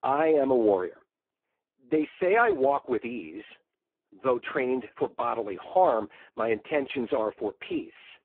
I am a warrior. They say I walk with ease, though trained for bodily harm. My intentions are for peace.